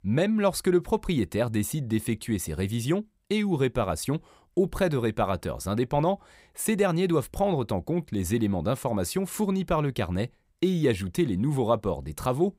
même lorsque le propriétaire décide d'effectuer ses révisions et ou réparations. Auprès de réparateurs indépendants, ces derniers doivent prendre en compte les éléments d'information fournis par le carnet et y ajouter les nouveaux rapports des travaux